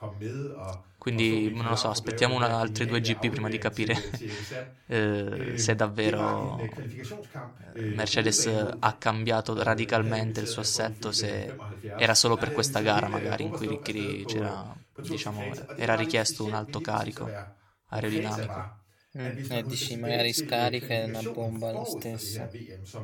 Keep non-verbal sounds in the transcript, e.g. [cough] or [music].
Quindi, non lo so, aspettiamo un, altri due GP prima di capire [ride] eh, se è davvero. Mercedes ha cambiato radicalmente il suo assetto se era solo per questa gara, magari, in cui Rick c'era. diciamo, era richiesto un alto carico aerodinamico. Mm, e dici, magari scarica è una bomba la stessa.